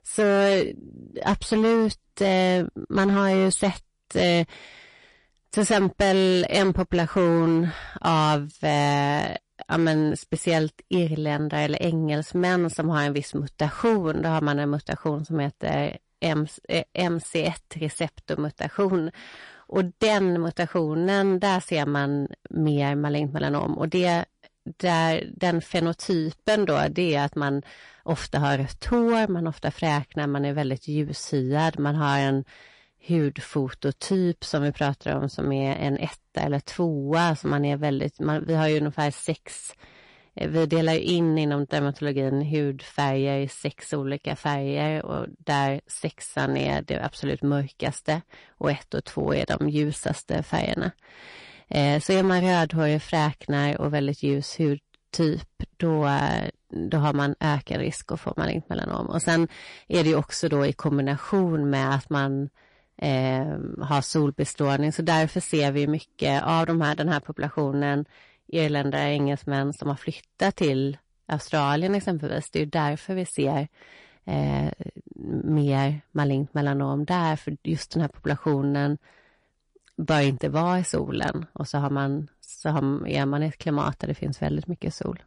Så absolut, man har ju sett till exempel en population av Amen, speciellt irländare eller engelsmän som har en viss mutation. Då har man en mutation som heter MC1-receptormutation. Den mutationen, där ser man mer melanom. Och det melanom. Den fenotypen då, det är att man ofta har ett hår, man ofta fräknar, man är väldigt ljusyad, man har en hudfototyp som vi pratar om, som är en etta eller tvåa. Man är väldigt, man, vi har ju ungefär sex, vi delar in inom dermatologin hudfärger i sex olika färger. Och där sexan är det absolut mörkaste. Och ett och två är de ljusaste färgerna. Eh, så är man rödhårig, fräknar och väldigt ljus hudtyp, då, är, då har man ökad risk att få malignt melanom. Och sen är det ju också då i kombination med att man Eh, har solbestrålning. Så därför ser vi mycket av de här, den här populationen irländare, engelsmän som har flyttat till Australien, exempelvis. Det är ju därför vi ser eh, mer malignt melanom där. För just den här populationen bör inte vara i solen. Och så, har man, så har man, ja, man är man i ett klimat där det finns väldigt mycket sol.